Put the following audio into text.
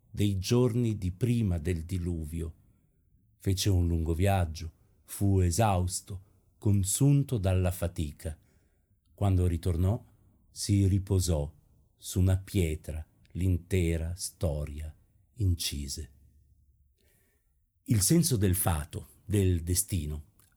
dei giorni di prima del diluvio. Fece un lungo viaggio, fu esausto, consunto dalla fatica. Quando ritornò si riposò su una pietra l'intera storia incise. Il senso del fato, del destino,